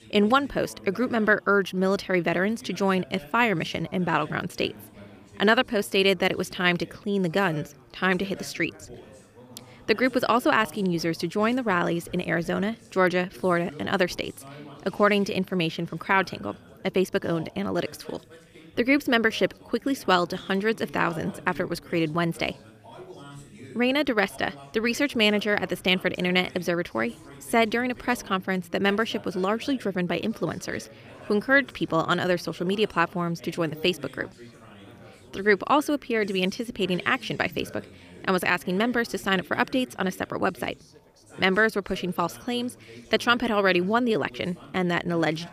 In one post, a group member urged military veterans to join a fire mission in battleground states. Another post stated that it was time to clean the guns, time to hit the streets. The group was also asking users to join the rallies in Arizona, Georgia, Florida, and other states, according to information from CrowdTangle, a Facebook-owned analytics tool. The group's membership quickly swelled to hundreds of thousands after it was created Wednesday. Reina De the research manager at the Stanford Internet Observatory, said during a press conference that membership was largely driven by influencers who encouraged people on other social media platforms to join the Facebook group the group also appeared to be anticipating action by facebook and was asking members to sign up for updates on a separate website members were pushing false claims that trump had already won the election and that an alleged